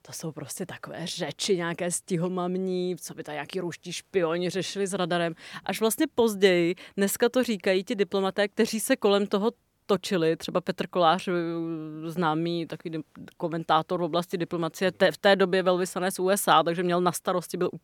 to jsou prostě takové řeči nějaké stihomamní, co by ta jaký ruští špioni řešili s radarem. Až vlastně později, dneska to říkají ti diplomaté, kteří se kolem toho točili, třeba Petr Kolář, známý takový komentátor v oblasti diplomacie, te, v té době velvyslanec z USA, takže měl na starosti, byl